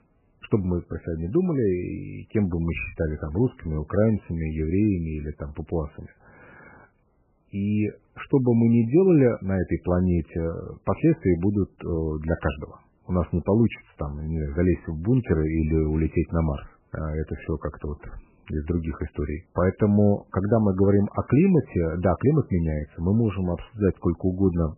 Что бы мы про себя ни думали, и кем бы мы считали там русскими, украинцами, евреями или там папуасами И что бы мы ни делали на этой планете, последствия будут для каждого. У нас не получится там, не знаю, залезть в бункеры или улететь на Марс. Это все как-то вот из других историй. Поэтому, когда мы говорим о климате, да, климат меняется. Мы можем обсуждать сколько угодно,